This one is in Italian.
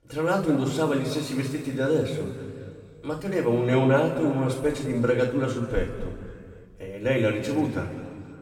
Tra l'altro, indossava gli stessi vestiti di adesso, ma teneva un neonato in una specie di imbragatura sul petto. E lei l'ha ricevuta?